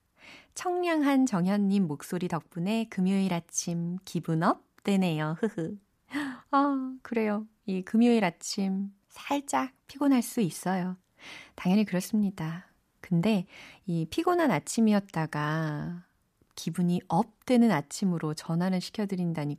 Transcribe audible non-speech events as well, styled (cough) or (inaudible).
청량한 정현님 목소리 덕분에 금요일 아침 기분업 되네요. 흐흐. (laughs) 아, 그래요. 이 금요일 아침 살짝 피곤할 수 있어요. 당연히 그렇습니다. 근데 이 피곤한 아침이었다가 기분이 업되는 아침으로 전환을